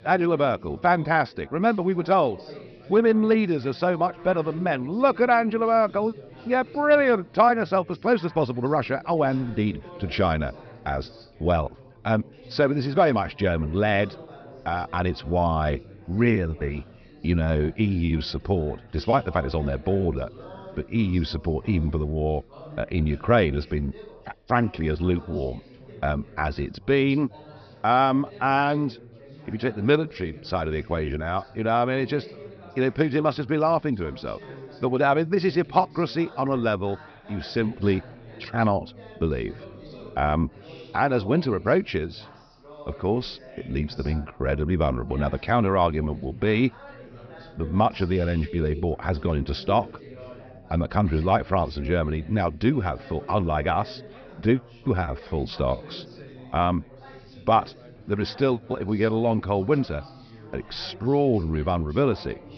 Angela Merkel. Fantastic. Remember, we were told women leaders are so much better than men. Look at Angela Merkel. Yeah, brilliant. Tying herself as close as possible to Russia. Oh, and indeed to China as well. Um, so this is very much German-led, uh, and it's why really you know EU support, despite the fact it's on their border, but EU support even for the war uh, in Ukraine has been frankly as lukewarm um, as it's been um, and if you take the military side of the equation out, you know, I mean it's just you know, Putin must just be laughing to himself that would have it, this is hypocrisy on a level you simply cannot believe um, and as winter approaches of course it leaves them incredibly vulnerable, now the counter argument will be that much of the LNG they bought has gone into stock and that countries like France and Germany now do have full, unlike us do have full stocks. Um, but there is still, if we get a long cold winter, an extraordinary vulnerability